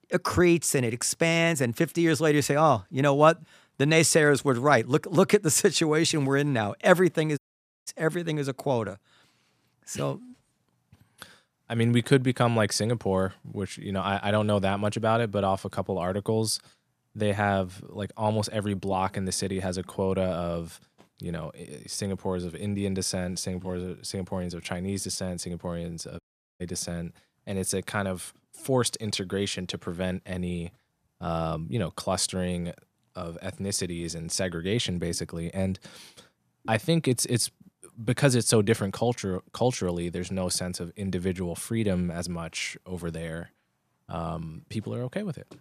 accretes and it expands and 50 years later you say oh you know what the naysayers were right look, look at the situation we're in now everything is race everything is a quota so I mean, we could become like Singapore, which, you know, I, I don't know that much about it, but off a couple articles, they have like almost every block in the city has a quota of, you know, Singaporeans of Indian descent, Singapore, Singaporeans of Chinese descent, Singaporeans of Malay descent. And it's a kind of forced integration to prevent any, um, you know, clustering of ethnicities and segregation, basically. And I think it's, it's, because it's so different culture, culturally, there's no sense of individual freedom as much over there. Um, people are okay with it.